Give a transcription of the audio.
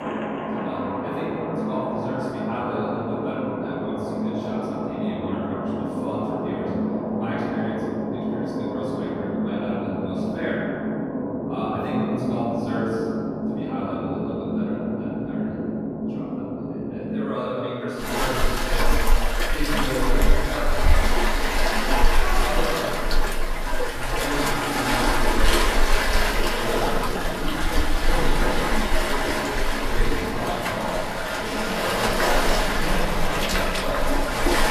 to Melton. I think women's golf deserves to be highlighted a little bit better than that. We want to see good shots on TV. We want our coverage to be fun for viewers. From my experience and the experience of the girls in my group, it might not have been the most fair. Uh, I think women's golf deserves to be highlighted a little bit better than that. I already dropped that one in. There were other. I mean, Christy Kerr seemed pissed. Stacy Lewis, like, look, I don't know that. Like, the point is to make sure they don't they look good on TV. The point is to like create compelling golf, good bad or otherwise and yeah. identify the best player. Like